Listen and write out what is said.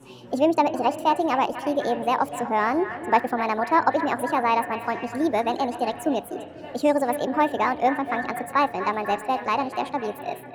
Ich will mich damit nicht rechtfertigen, aber ich kriege eben sehr oft zu hören, zum Beispiel von meiner Mutter, ob ich mir auch sicher sei, dass mein Freund mich liebe, wenn er nicht direkt zu mir zieht. Ich höre sowas eben häufiger und irgendwann fange ich an zu zweifeln, da mein Selbstwert leider nicht der stabilste ist.